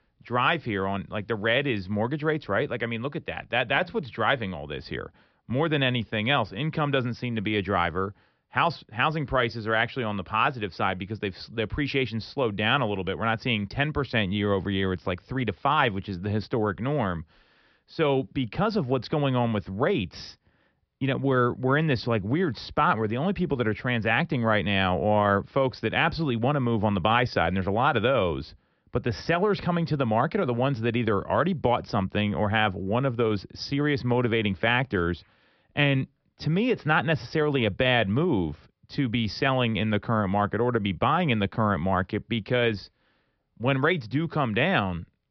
drive here on like the red is mortgage rates right like i mean look at that, that that's what's driving all this here more than anything else income doesn't seem to be a driver House housing prices are actually on the positive side because they've the appreciation slowed down a little bit. We're not seeing 10 percent year over year. It's like three to five, which is the historic norm. So because of what's going on with rates, you know, we're we're in this like weird spot where the only people that are transacting right now are folks that absolutely want to move on the buy side, and there's a lot of those. But the sellers coming to the market are the ones that either already bought something or have one of those serious motivating factors, and to me it's not necessarily a bad move to be selling in the current market or to be buying in the current market because when rates do come down